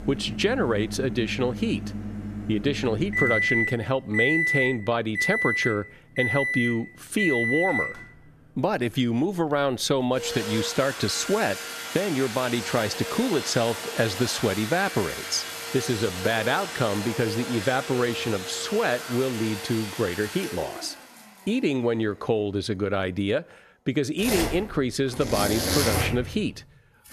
which generates additional heat. The additional heat production can help maintain body temperature and help you feel warmer. But if you move around so much that you start to sweat, then your body tries to cool itself as the sweat evaporates. This is a bad outcome because the evaporation of sweat will lead to greater heat loss. Eating when you're cold is a good idea because eating increases the body's production of heat.